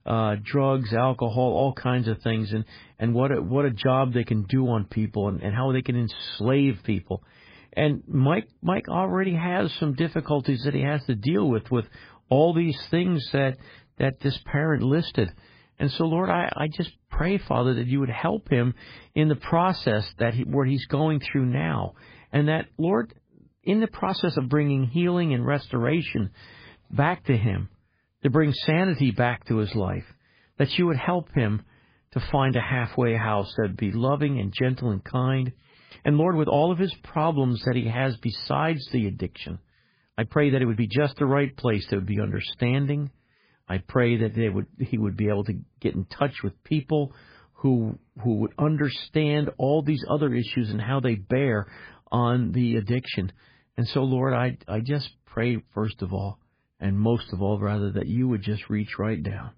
uh, drugs, alcohol, all kinds of things, and, and what, a, what a job they can do on people and, and how they can enslave people. And Mike, Mike already has some difficulties that he has to deal with with all these things that, that this parent listed and so lord I, I just pray father that you would help him in the process that he, what he's going through now and that lord in the process of bringing healing and restoration back to him to bring sanity back to his life that you would help him to find a halfway house that would be loving and gentle and kind and lord with all of his problems that he has besides the addiction i pray that it would be just the right place that would be understanding i pray that they would, he would be able to get in touch with people who, who would understand all these other issues and how they bear on the addiction and so lord I, I just pray first of all and most of all rather that you would just reach right down